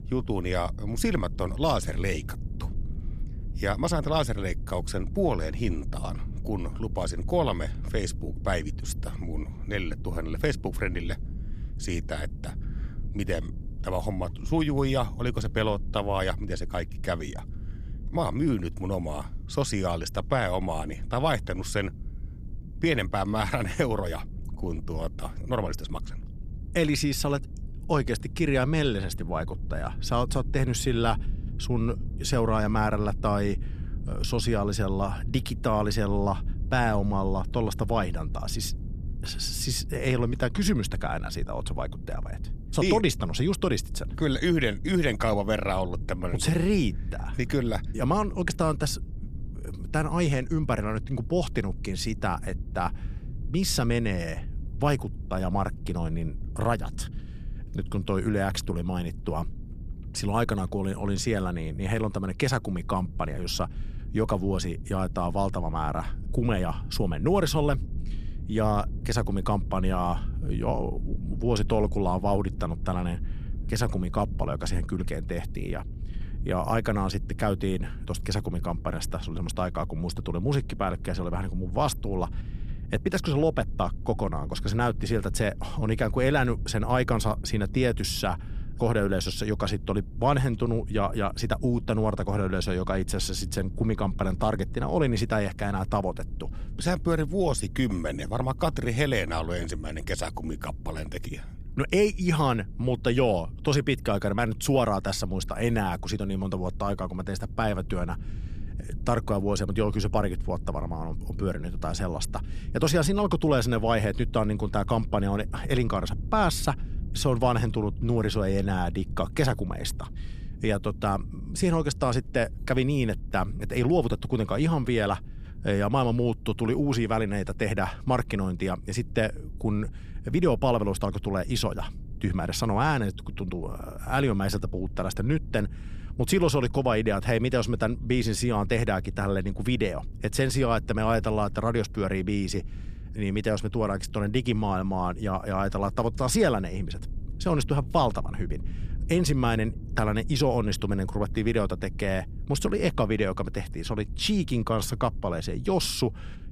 jutun, ja mun silmät on laaserleikattu. Ja mä saan laaserleikkauksen puoleen hintaan, kun lupasin kolme Facebook-päivitystä mun neljälle tuhannelle Facebook-friendille siitä, että miten tämä homma sujui, ja oliko se pelottavaa, ja miten se kaikki kävi, Mä oon myynyt mun omaa sosiaalista pääomaani tai vaihtanut sen pienempään määrän euroja kuin tuota, normaalisti ois maksanut. Eli siis sä olet oikeasti kirjaimellisesti vaikuttaja. Sä oot, sä oot tehnyt sillä sun seuraajamäärällä tai sosiaalisella, digitaalisella pääomalla tuollaista vaihdantaa. Siis, siis ei ole mitään kysymystäkään enää siitä, otso sä vaikuttaja vai et? Se niin. on todistanut, se just todistit sen. Kyllä, yhden, yhden kaupan verran ollut tämmöinen. Mutta se riittää. Niin kyllä. Ja mä oon oikeastaan täs, tämän aiheen ympärillä nyt niinku pohtinutkin sitä, että missä menee vaikuttajamarkkinoinnin rajat. Nyt kun toi Yle X tuli mainittua, silloin aikana, kun olin, olin, siellä, niin, niin heillä on tämmöinen kesäkumikampanja, jossa joka vuosi jaetaan valtava määrä kumeja Suomen nuorisolle. Ja kesäkumikampanjaa jo vuositolkulla on vauhdittanut tällainen kappale, joka siihen kylkeen tehtiin. Ja aikanaan sitten käytiin tuosta kesäkumikampanjasta, se oli sellaista aikaa, kun muista tuli ja se oli vähän niin kuin mun vastuulla, että pitäisikö se lopettaa kokonaan, koska se näytti siltä, että se on ikään kuin elänyt sen aikansa siinä tietyssä kohdeyleisössä, joka sitten oli vanhentunut ja, ja, sitä uutta nuorta kohdeyleisöä, joka itse asiassa sitten sen targettina oli, niin sitä ei ehkä enää tavoitettu. Sehän pyöri vuosikymmenen. Varmaan Katri Helena oli ensimmäinen kesäkumikappaleen tekijä. No ei ihan, mutta joo, tosi pitkä aika. Mä en nyt suoraan tässä muista enää, kun siitä on niin monta vuotta aikaa, kun mä tein sitä päivätyönä tarkkoja vuosia, mutta joo, kyllä se parikymmentä vuotta varmaan on, on, pyörinyt jotain sellaista. Ja tosiaan siinä alkoi tulee sinne vaihe, että nyt on niin tämä kampanja on elinkaarsa päässä – se on vanhentunut, nuoriso ei enää dikkaa kesäkumeista. Ja tota, siihen oikeastaan sitten kävi niin, että, että ei luovutettu kuitenkaan ihan vielä, ja maailma muuttui, tuli uusia välineitä tehdä markkinointia. Ja sitten kun videopalveluista alkoi tulla isoja tyhmä edes sanoa ääneen, kun tuntuu älymäiseltä puhua tällaista nytten. Mutta silloin se oli kova idea, että hei, mitä jos me tämän biisin sijaan tehdäänkin tälle niin kuin video. Et sen sijaan, että me ajatellaan, että radios pyörii biisi, niin mitä jos me tuodaankin tuonne digimaailmaan ja, ja ajatellaan, että tavoittaa siellä ne ihmiset. Se onnistui ihan valtavan hyvin. Ensimmäinen tällainen iso onnistuminen, kun ruvettiin videota tekee, musta se oli eka video, joka me tehtiin. Se oli Cheekin kanssa kappaleeseen Jossu,